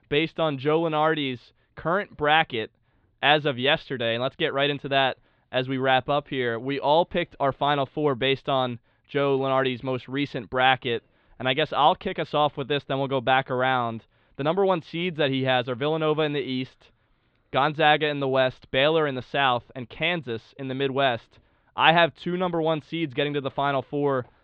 based on Joe Lenardi's current bracket as of yesterday. And let's get right into that as we wrap up here. We all picked our final four based on Joe Lenardi's most recent bracket. And I guess I'll kick us off with this, then we'll go back around. The number one seeds that he has are Villanova in the East, Gonzaga in the West, Baylor in the South, and Kansas in the Midwest. I have two number one seeds getting to the final four.